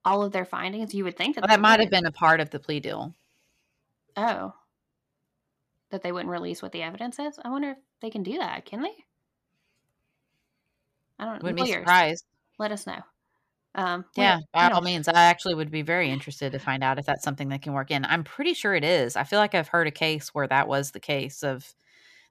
all of their findings. You would think that well, that might have it. been a part of the plea deal. Oh, that they wouldn't release what the evidence is? I wonder if they can do that. Can they? I don't know. We'd be surprised. Let us know um yeah, yeah by all know. means i actually would be very interested to find out if that's something that can work in i'm pretty sure it is i feel like i've heard a case where that was the case of